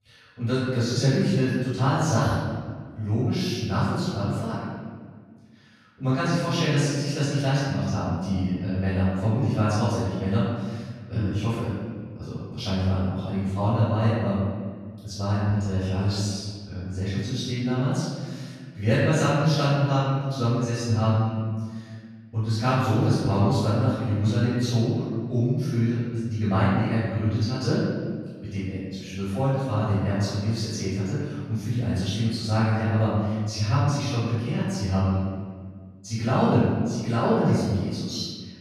Und das ist ja wirklich eine total sachlogisch nachvollziehbare Frage. Und man kann sich vorstellen, dass sie sich das nicht leicht gemacht haben, die äh, Männer. Vermutlich waren es hauptsächlich Männer. Äh, mhm. Ich hoffe, also wahrscheinlich waren auch einige Frauen dabei, aber es war ein patriarchales äh, Gesellschaftssystem damals. Die werden beisammen gestanden haben, zusammengesessen haben. Und es kam so, dass Paulus dann nach Jerusalem zog, um für die Gemeinden, die er gegründet hatte, mit denen er inzwischen befreundet war, denen er was von Jesus erzählt hatte, um für die einzustehen und zu sagen, ja, aber sie haben sich schon bekehrt, sie haben Sie glauben, sie glauben diesem Jesus.